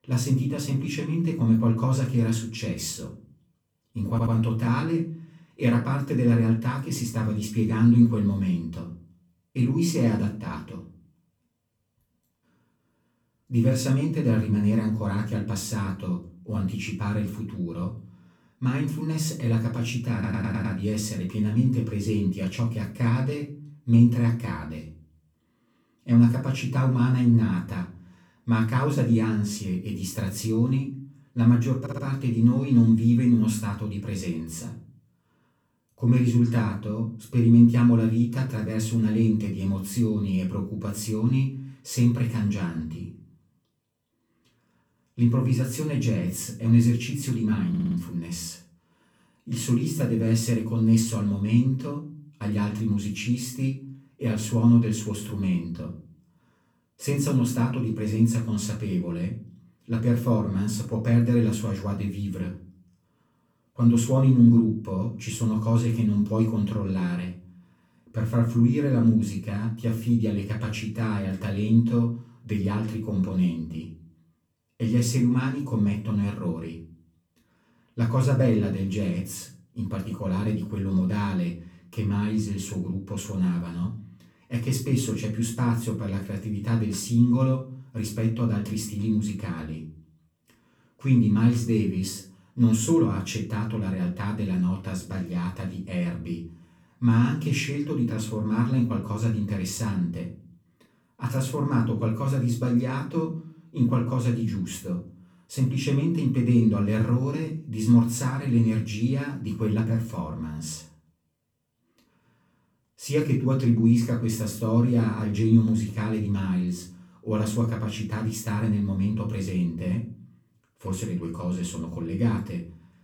l'ha sentita semplicemente come qualcosa che era successo. In quanto tale, era parte della realtà che si stava dispiegando in quel momento e lui si è adattato. Diversamente dal rimanere ancorati al passato o anticipare il futuro, mindfulness è la capacità di essere pienamente presenti a ciò che accade mentre accade. È una capacità umana innata, ma a causa di ansie e distrazioni, la maggior parte di noi non vive in uno stato di presenza. Come risultato, sperimentiamo la vita attraverso una lente di emozioni e preoccupazioni sempre cangianti. L'improvvisazione jazz è un esercizio di mindfulness. Il solista deve essere connesso al momento, agli altri musicisti, e al suono del suo strumento. Senza uno stato di presenza consapevole, la performance può perdere la sua joie de vivre. Quando suoni in un gruppo, ci sono cose che non puoi controllare. Per far fluire la musica, ti affidi alle capacità e al talento degli altri componenti. E gli esseri umani commettono errori. La cosa bella del jazz, in particolare di quello modale che Miles e il suo gruppo suonavano, è che spesso c'è più spazio per la creatività del singolo rispetto ad altri stili musicali. Quindi Miles Davis non solo ha accettato la realtà della nota sbagliata di Herbie, ma ha anche scelto di trasformarla in qualcosa di interessante. Ha trasformato qualcosa di sbagliato in qualcosa di giusto, semplicemente impedendo all'errore di smorzare l'energia di quella performance. Sia che tu attribuisca questa storia al genio musicale di Miles o alla sua capacità di stare nel momento presente, forse le due cose sono collegate,